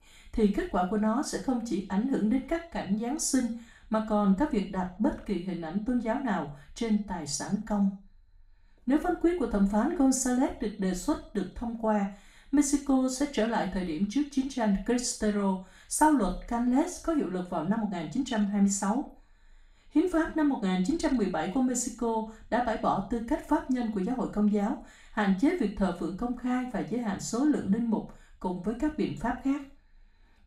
thì kết quả của nó sẽ không chỉ ảnh hưởng đến các cảnh Giáng sinh, mà còn các việc đặt bất kỳ hình ảnh tôn giáo nào trên tài sản công. Nếu phán quyết của thẩm phán Gonzalez được đề xuất, được thông qua, Mexico sẽ trở lại thời điểm trước chiến tranh Cristero sau luật Canles có hiệu lực vào năm 1926. Hiến pháp năm 1917 của Mexico đã bãi bỏ tư cách pháp nhân của giáo hội công giáo, hạn chế việc thờ phượng công khai và giới hạn số lượng linh mục cùng với các biện pháp khác.